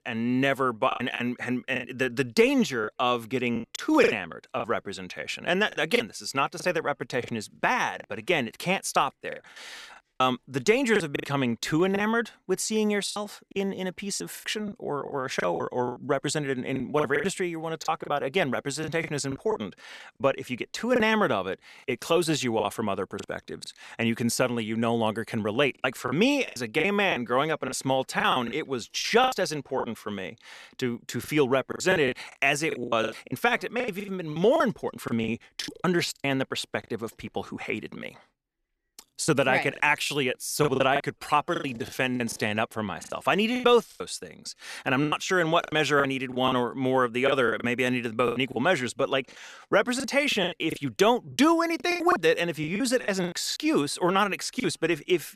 and never but and and and, and the, the danger of getting too enamored of representation and that again this is not to say that reputation is bad but again it can't stop there um, the dangers of becoming too enamored with seeing yourself in, in a piece of fiction or, or a show or, or represented in, in whatever industry you want to talk about again, representation is important. But if you get too enamored of it, it closes you off from other perspectives and you can suddenly, you no longer can relate. Like for me, as a gay man growing up in a small town, it was just as important for me to, to feel represented as it was. In fact, it may have even been more important for me to understand the perspective of people who hated me. So that right. I could actually, so that I could properly defend and stand up for myself. I needed both those things. And I'm not sure in what measure I needed one or more of the other. Maybe I needed both in equal measures. But like representation, if you don't do anything with it and if you use it as an excuse, or not an excuse, but if, if